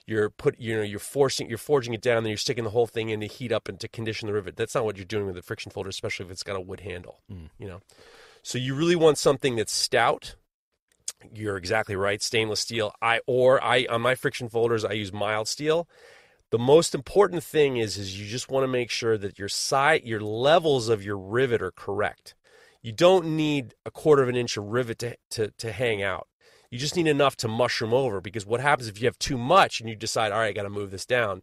you're put you know you're forcing you're forging it down and then you're sticking the whole thing in to heat up and to condition the rivet. That's not what you're doing with a friction folder, especially if it's got a wood handle, mm. you know. So you really want something that's stout. You're exactly right, stainless steel, I or I on my friction folders I use mild steel. The most important thing is, is you just want to make sure that your site, your levels of your rivet are correct. You don't need a quarter of an inch of rivet to, to to hang out. You just need enough to mushroom over. Because what happens if you have too much and you decide, all right, I got to move this down?